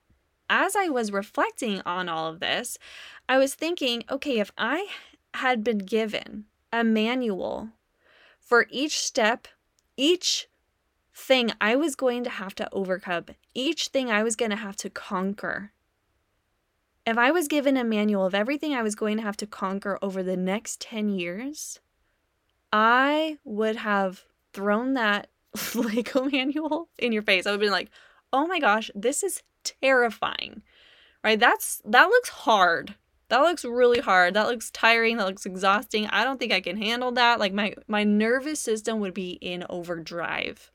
as i was reflecting on all of this i was thinking okay if i had been given a manual for each step each thing i was going to have to overcome each thing i was going to have to conquer if i was given a manual of everything i was going to have to conquer over the next 10 years I would have thrown that Lego manual in your face. I would have been like, oh my gosh, this is terrifying. Right? That's that looks hard. That looks really hard. That looks tiring. That looks exhausting. I don't think I can handle that. Like my my nervous system would be in overdrive.